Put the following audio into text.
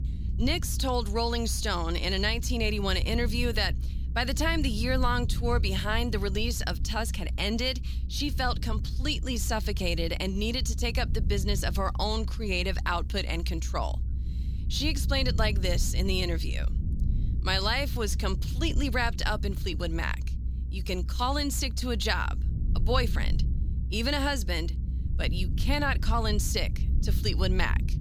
Nix told Rolling Stone in a 1981 interview that, by the time the year long tour behind the release of Tusk had ended, she felt completely suffocated and needed to take up the business of her own creative output and control. She explained it like this in the interview My life was completely wrapped up in Fleetwood Mac. You can call in sick to a job, a boyfriend, even a husband, but you cannot call in sick to Fleetwood Mac.